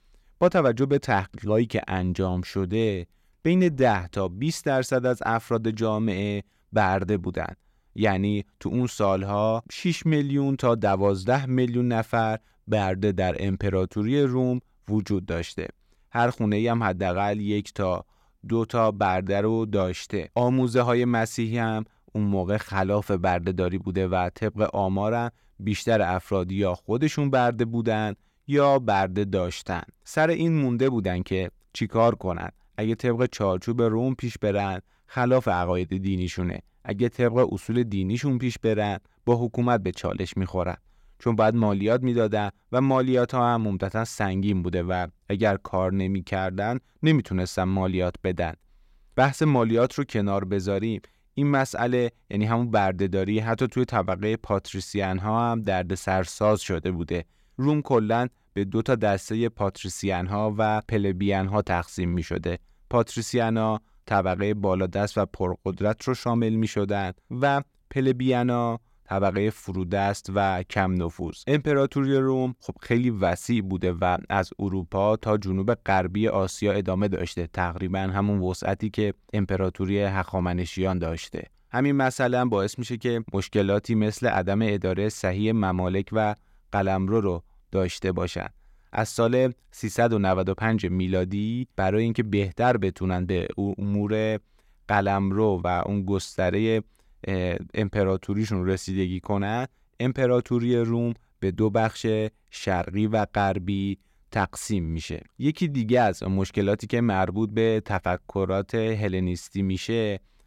با توجه به تحقیقاتی که انجام شده بین 10 تا 20 درصد از افراد جامعه برده بودند یعنی تو اون سالها 6 میلیون تا 12 میلیون نفر برده در امپراتوری روم وجود داشته هر خونه هم حداقل یک تا دو تا برده رو داشته آموزه های مسیحی هم اون موقع خلاف بردهداری بوده و طبق آمار بیشتر افرادی یا خودشون برده بودن یا برده داشتن سر این مونده بودن که چیکار کنند؟ اگه طبق چارچوب روم پیش برن خلاف عقاید دینیشونه اگه طبق اصول دینیشون پیش برن با حکومت به چالش میخورن چون باید مالیات میدادن و مالیات ها هم سنگین بوده و اگر کار نمیکردن نمیتونستن مالیات بدن بحث مالیات رو کنار بذاریم این مسئله یعنی همون بردهداری حتی توی طبقه پاتریسیان ها هم درد سرساز شده بوده روم کلا به دو تا دسته پاتریسیان ها و پلبیان ها تقسیم می پاتریسیانا طبقه بالادست و پرقدرت رو شامل می شدن و پلبیانا طبقه فرودست و کم نفوز امپراتوری روم خب خیلی وسیع بوده و از اروپا تا جنوب غربی آسیا ادامه داشته تقریبا همون وسعتی که امپراتوری هخامنشیان داشته همین مثلا باعث میشه که مشکلاتی مثل عدم اداره صحیح ممالک و قلمرو رو داشته باشند. از سال 395 میلادی برای اینکه بهتر بتونن به امور قلمرو و اون گستره امپراتوریشون رسیدگی کنن امپراتوری روم به دو بخش شرقی و غربی تقسیم میشه یکی دیگه از مشکلاتی که مربوط به تفکرات هلنیستی میشه